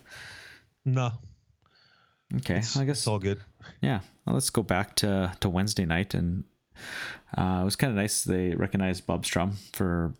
No. Okay. It's, I guess it's all good. Yeah. Well, let's go back to, to Wednesday night, and uh, it was kind of nice they recognized Bob Strum for